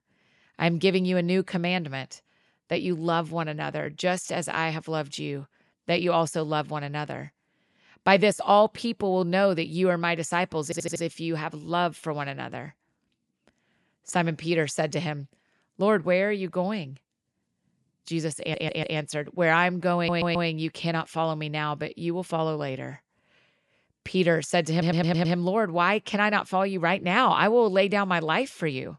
I am giving you a new commandment that you love one another, just as I have loved you, that you also love one another. By this, all people will know that you are my disciples if you have love for one another. Simon Peter said to him, Lord, where are you going? Jesus answered, Where I'm going, you cannot follow me now, but you will follow later. Peter said to him, Lord, why can I not follow you right now? I will lay down my life for you.